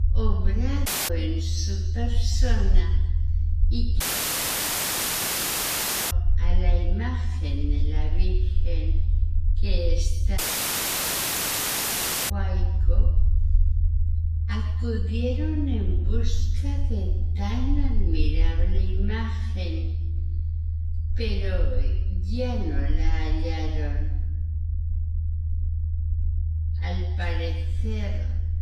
obrado en su persona y que a la imagen de la Virgen que estaba huaico, acudieron en busca de tan admirable imagen, pero ya no la hallaron. Al parecer,